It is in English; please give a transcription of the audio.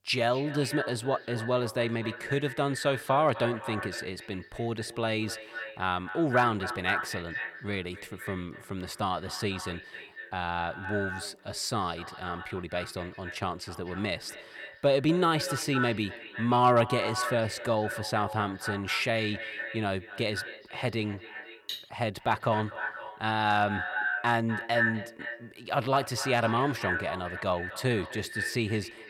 gelled as, as well as they maybe could have done so far. I don't think it's, it's been poor displays. Um, all round has been excellent. Really, from from the start of the season, uh, Wolves aside, um, purely based on, on chances that were missed. But it'd be nice to see maybe Mara get his first goal for Southampton. Shea, you know, get his heading head back on. Um, and and I'd like to see Adam Armstrong get another goal too, just to see his